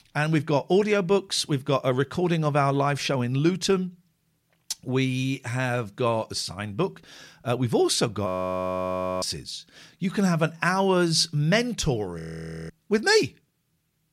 And we've got audiobooks, we've got a recording of our live show in Luton. We have got a signed book. Uh, we've also got experiences. You can have an hour's mentoring with me.